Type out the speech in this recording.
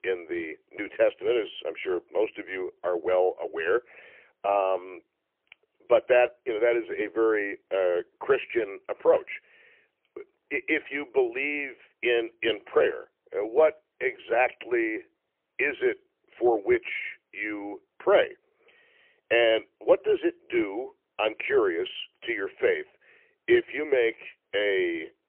in the New Testament, as I'm sure most of you are well aware. Um, but that, you know, that is a very uh, Christian approach. If you believe in, in prayer, what exactly is it for which you pray? And what does it do, I'm curious, to your faith if you make a